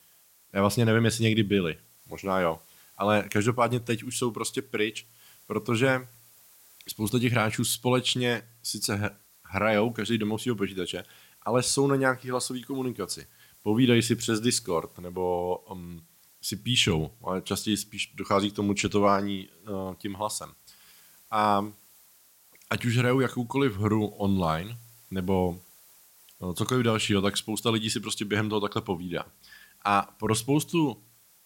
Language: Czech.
já vlastně nevím, jestli někdy byli, Možná jo, ale každopádně teď už jsou prostě pryč, protože spousta těch hráčů společně sice hrajou každý domovského počítače, ale jsou na nějaký hlasový komunikaci povídají si přes Discord, nebo um, si píšou, ale častěji spíš dochází k tomu četování uh, tím hlasem. A, ať už hrajou jakoukoliv hru online, nebo uh, cokoliv dalšího, tak spousta lidí si prostě během toho takhle povídá. A pro spoustu